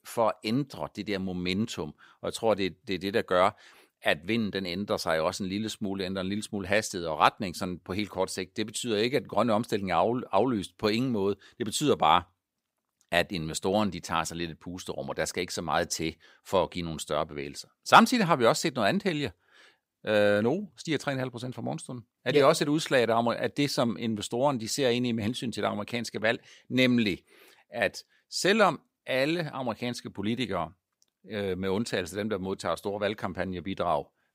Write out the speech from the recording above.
for at ændre det der momentum. Og jeg tror, det, det er det, der gør, at vinden, den ændrer sig også en lille smule, ændrer en lille smule hastighed og retning sådan på helt kort sigt. Det betyder ikke, at grønne omstilling er aflyst på ingen måde. Det betyder bare, at investorerne, de tager sig lidt et pusterum, og der skal ikke så meget til for at give nogle større bevægelser. Samtidig har vi også set noget andet helge. Uh, nu no, stiger 3,5 fra morgenstunden. Er yeah. det også et udslag at det, som investorerne, de ser ind i med hensyn til det amerikanske valg, nemlig at selvom alle amerikanske politikere, uh, med undtagelse af dem der modtager store valgkampagnebidrag